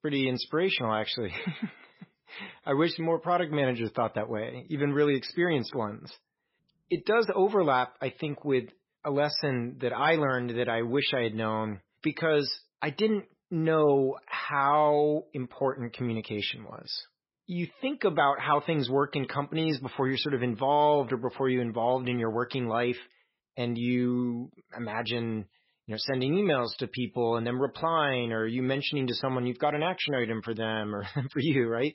pretty inspirational actually i wish more product managers thought that way even really experienced ones it does overlap i think with a lesson that i learned that i wish i had known because i didn't know how important communication was you think about how things work in companies before you're sort of involved or before you're involved in your working life and you imagine you know sending emails to people and them replying or you mentioning to someone you've got an action item for them or for you